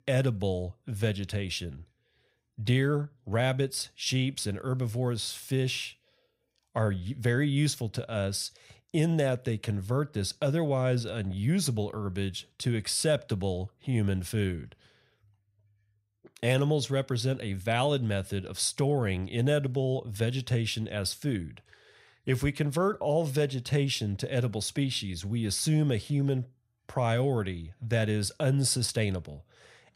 vegetation. Deer, rabbits, sheeps, and herbivorous fish are very useful to us. In that they convert this otherwise unusable herbage to acceptable human food. Animals represent a valid method of storing inedible vegetation as food. If we convert all vegetation to edible species, we assume a human priority that is unsustainable